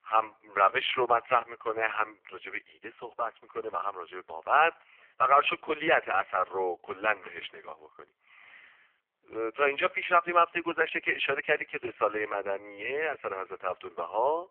هم روش رو مطرح میکنه هم راجع به ایده صحبت میکنه و هم راجع به باور و قرار کلیت اثر رو کلا بهش نگاه بکنیم تا اینجا پیش رفتیم هفته گذشته که اشاره کردی که رساله مدنیه اثر حضرت عبدالبها